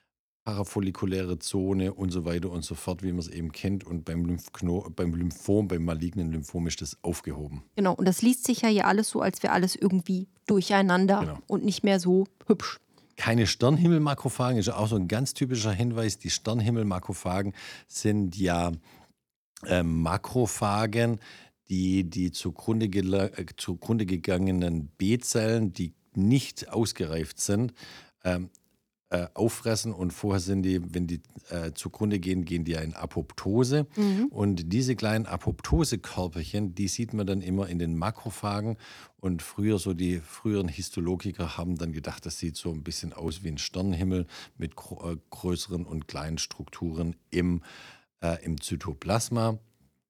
Parafolikuläre Zone und so weiter und so fort, wie man es eben kennt. Und beim, beim Lymphom, beim malignen Lymphom ist das aufgehoben. Genau. Und das liest sich ja hier alles so, als wäre alles irgendwie durcheinander genau. und nicht mehr so hübsch. Keine Sternhimmelmakrophagen ist auch so ein ganz typischer Hinweis. Die Sternhimmelmakrophagen sind ja äh, Makrophagen, die die zugrunde, gele- zugrunde gegangenen B-Zellen, die nicht ausgereift sind. Ähm, äh, auffressen und vorher sind die, wenn die äh, zugrunde gehen, gehen die ja in Apoptose. Mhm. Und diese kleinen Apoptosekörperchen, die sieht man dann immer in den Makrophagen. Und früher, so die früheren Histologiker, haben dann gedacht, das sieht so ein bisschen aus wie ein Sternenhimmel mit gro- äh, größeren und kleinen Strukturen im, äh, im Zytoplasma.